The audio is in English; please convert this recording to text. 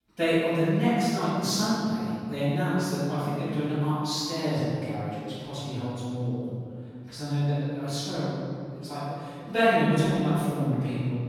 they uh, the next night, the Sunday, they announced that I think they were doing it upstairs at the garage, which possibly holds more, because I know that I swear it was like but anyway we're talking like 400 people